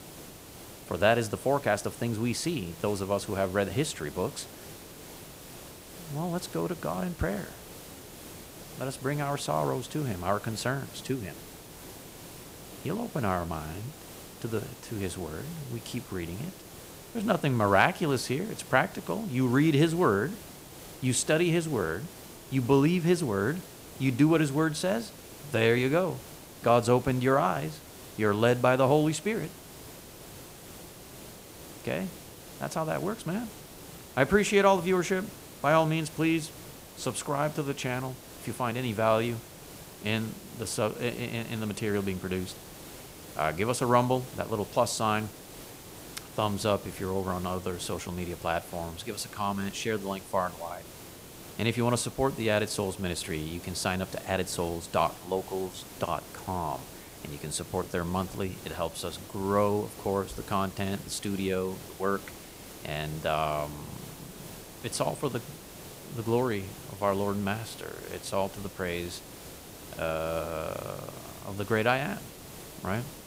For that is the forecast of things we see, those of us who have read history books. Well, let's go to God in prayer. Let us bring our sorrows to Him, our concerns to Him. He'll open our mind to the to His Word. We keep reading it. There's nothing miraculous here. It's practical. You read His Word. You study His Word. You believe His Word. You do what His Word says. There you go. God's opened your eyes. You're led by the Holy Spirit. Okay, that's how that works, man. I appreciate all the viewership. By all means, please subscribe to the channel if you find any value in the in the material being produced. Uh, give us a rumble, that little plus sign, thumbs up if you're over on other social media platforms. Give us a comment, share the link far and wide. And if you want to support the Added Souls ministry, you can sign up to AddedSouls.Locals.com and you can support their monthly. It helps us grow, of course, the content, the studio, the work. And um, it's all for the, the glory of our Lord and Master. It's all to the praise uh, of the great I Am. Right?